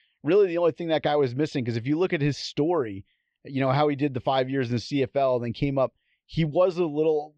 really the only thing that guy was missing. Because if you look at his story, you know, how he did the five years in the CFL and then came up, he was a little